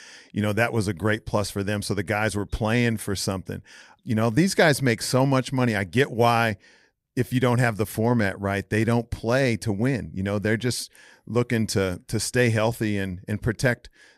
You know that was a great plus for them. So the guys were playing for something. You know these guys make so much money. I get why if you don't have the format right, they don't play to win. You know they're just looking to to stay healthy and and protect